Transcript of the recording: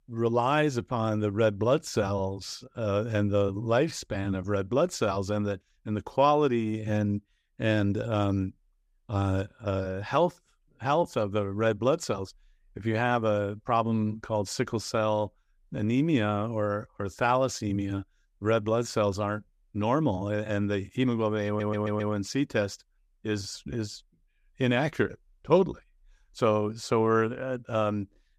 relies upon the red blood cells uh, and the lifespan of red blood cells and the and the quality and and um uh, uh health health of the red blood cells if you have a problem called sickle cell anemia or or thalassemia red blood cells aren't normal and the hemoglobin a1c test is is inaccurate totally so so we're at, um